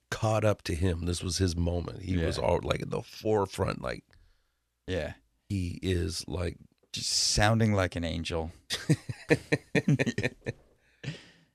caught up to him. This was his moment. He yeah. was all like at the forefront, like, yeah. He is like just sounding like an angel.